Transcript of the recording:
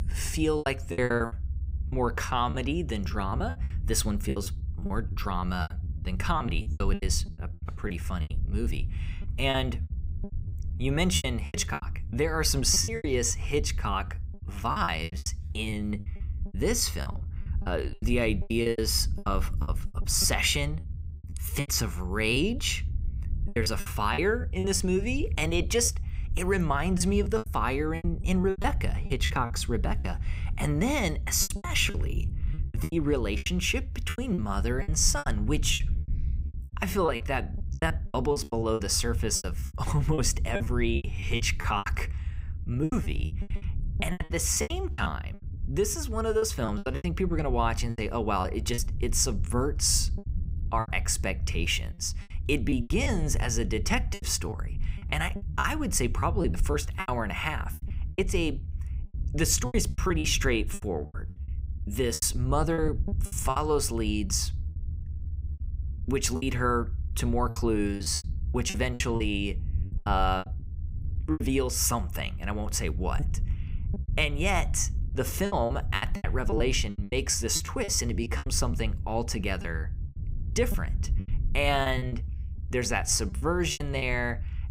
feel like they're more comedy than drama. This one feels more drama than comedy, though it is a pretty funny movie. And you mentioned Hitchcock. There are some serious Hitchcock vibes in this film. Uh, the ideas of of obsession, fits of rage. There's a fire in this movie, and it just it reminds me of the fire in in Rebecca Hitchcock's Rebecca, and then especially the relationship between mother and son, which I feel like that that bubbles below the surface of almost every Hitchcock movie, and at the same time. This is one of those films that I think people are going to watch and say, "Oh, wow! Well, it just it subverts our expectations." It begins as a detective story, and I I would say probably the first hour and a half, it's a the story's pretty straightforward. This mother follows leads, which lead her to more clues, which eventually uh, reveals something, and I won't say what, and yet. The film at that revelation makes this twist and it becomes something altogether different. And there's that subversion there.